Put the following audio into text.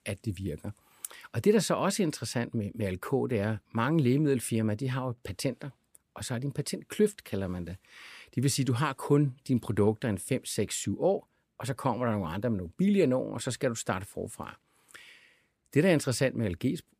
at det virker. Og det, der så også er interessant med LK, det er, at mange lægemiddelfirmaer, de har jo patenter, og så er det en patentkløft, kalder man det. Det vil sige, at du har kun dine produkter i 5-6-7 år, og så kommer der nogle andre med noget billigere nogen, og så skal du starte forfra. Det, der er interessant med